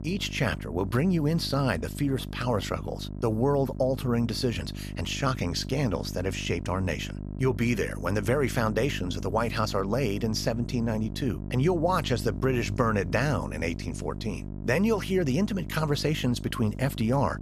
each chapter will bring you inside the fierce power struggles, the world altering decisions, and shocking scandals that have shaped our nation. You'll be there when the very foundations of the White House are laid in 1792, and you'll watch as the British burn it down in 1814. Then you'll hear the intimate conversations between FDR